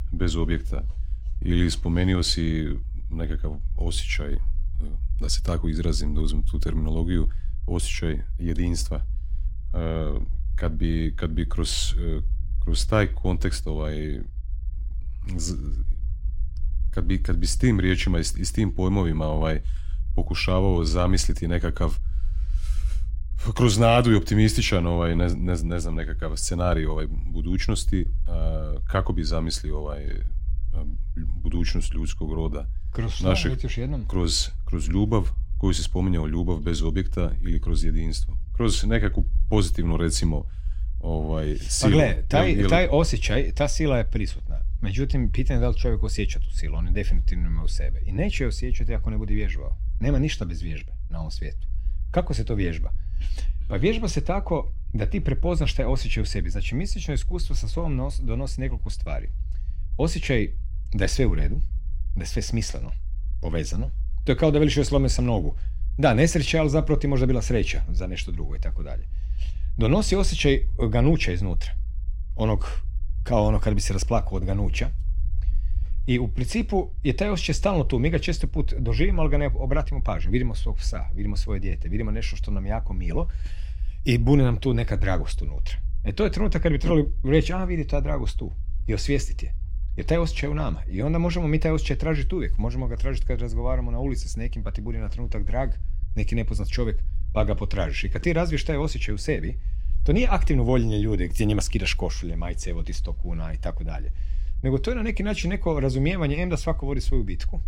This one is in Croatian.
bez objekta ili spomenio si nekakav osjećaj, da se tako izrazim, da uzmem tu terminologiju, osjećaj jedinstva kad bi, kad bi kroz, kroz taj kontekst ovaj, z, kad, bi, kad bi s tim riječima i s, i s tim pojmovima ovaj, pokušavao zamisliti nekakav kroz nadu i optimističan ovaj, ne, ne, ne znam nekakav scenarij ovaj, budućnosti a, kako bi zamislio ovaj, a, budućnost ljudskog roda kroz, što? Našeg, kroz, kroz, ljubav koju se spominjao ljubav bez objekta ili kroz jedinstvo. Kroz nekakvu pozitivnu recimo ovaj, silu. Pa gledaj, taj, taj, osjećaj, ta sila je prisutna. Međutim, pitanje je da li čovjek osjeća tu silu, on je definitivno ima u sebe. I neće je osjećati ako ne bude vježbao. Nema ništa bez vježbe na ovom svijetu. Kako se to vježba? Pa vježba se tako da ti prepoznaš šta je osjećaj u sebi. Znači, mislično iskustvo sa sobom donosi nekoliko stvari. Osjećaj da je sve u redu, da je sve smisleno, povezano. To je kao da veliš slome sa sam nogu. Da, nesreća, ali zapravo ti možda bila sreća za nešto drugo i tako dalje donosi osjećaj ganuća iznutra. Onog, kao ono kad bi se rasplakao od ganuća. I u principu je taj osjećaj stalno tu. Mi ga često put doživimo, ali ga ne obratimo pažnju. Vidimo svog psa, vidimo svoje dijete, vidimo nešto što nam je jako milo i bune nam tu neka dragost unutra. E to je trenutak kad bi trebali reći, a vidi ta dragost tu i osvijestiti je. Jer taj osjećaj je u nama. I onda možemo mi taj osjećaj tražiti uvijek. Možemo ga tražiti kad razgovaramo na ulici s nekim, pa ti budi na trenutak drag, neki nepoznat čovjek pa ga potražiš. I kad ti razviješ taj osjećaj u sebi, to nije aktivno voljenje ljude gdje njima skidaš košulje, majce, evo ti sto kuna i tako dalje. Nego to je na neki način neko razumijevanje, em da svako vodi svoju bitku,